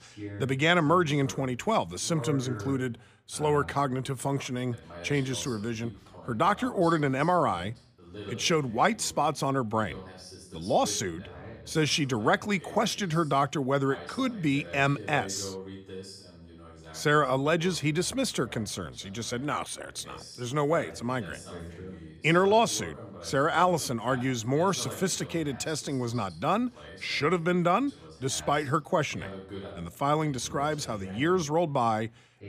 that began emerging in 2012. The symptoms included slower cognitive functioning, changes to her vision. Her doctor ordered an MRI. It showed white spots on her brain. The lawsuit says she directly questioned her doctor whether it could be MS. Sarah alleges he dismissed her concerns. He just said, No, Sarah, it's not. There's no way it's a migraine. In her lawsuit, Sarah Allison argues more sophisticated testing was not done, should have been done, despite her questioning. And the filing describes how the years rolled by